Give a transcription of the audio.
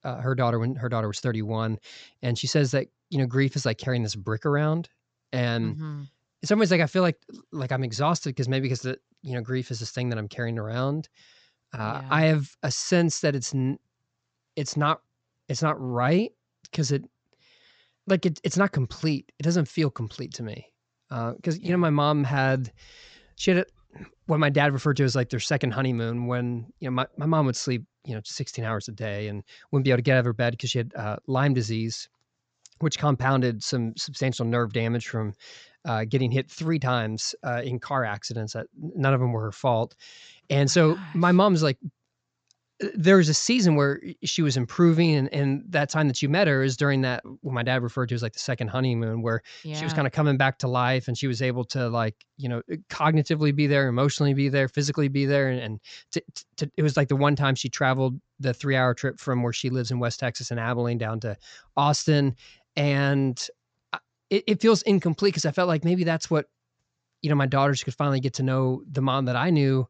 her daughter when her daughter was 31, and she says that you know grief is like carrying this brick around, and mm-hmm. in some ways, like I feel like like I'm exhausted because maybe because the you know grief is this thing that I'm carrying around. Uh, yeah. I have a sense that it's n- it's not it's not right because it like it, it's not complete. It doesn't feel complete to me because uh, yeah. you know my mom had she had a what my dad referred to as like their second honeymoon when you know my, my mom would sleep you know 16 hours a day and wouldn't be able to get out of her bed because she had uh, lyme disease which compounded some substantial nerve damage from uh, getting hit three times uh, in car accidents that none of them were her fault and oh my so gosh. my mom's like there was a season where she was improving and, and that time that you met her is during that what my dad referred to as like the second honeymoon where yeah. she was kind of coming back to life and she was able to like you know cognitively be there emotionally be there physically be there and, and to, to, it was like the one time she traveled the three hour trip from where she lives in west texas and abilene down to austin and I, it, it feels incomplete because i felt like maybe that's what you know my daughters could finally get to know the mom that i knew